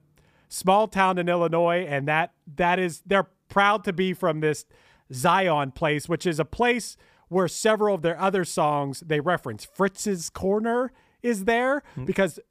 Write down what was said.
small town in Illinois and that that is they're proud to be from this Zion place, which is a place where several of their other songs they reference. Fritz's Corner is there mm-hmm. because